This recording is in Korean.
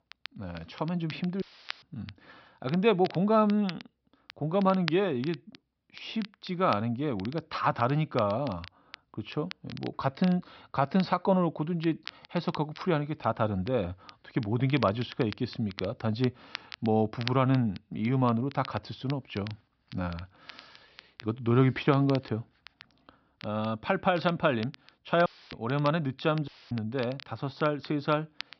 네, 처음엔 좀 힘들죠. 음. 아, 근데 뭐 공감, 공감하는 게 이게 쉽지가 않은 게 우리가 다 다르니까. 그렇죠. 뭐 같은 같은 사건을 놓고도 제 해석하고 풀이하는 게다 다른데 어떻게 모든 게 맞을 수가 있겠습니까? 단지 뭐 부부라는 이유만으로 다 같을 수는 없죠. 나 네. 이것도 노력이 필요한 것 같아요. 아8팔 삼팔님 차영님 오랜만에 늦잠 자고 있는데 다섯 살세살